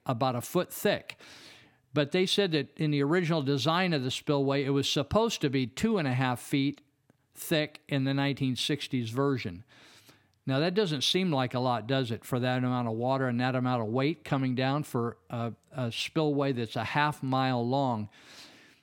about a foot thick. But they said that in the original design of the spillway, it was supposed to be two and a half feet thick in the 1960s version. Now, that doesn't seem like a lot, does it, for that amount of water and that amount of weight coming down for a, a spillway that's a half mile long.